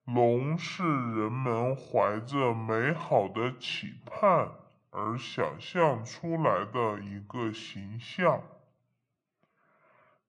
龙是人们怀着美好的期盼而想象出来的一个形象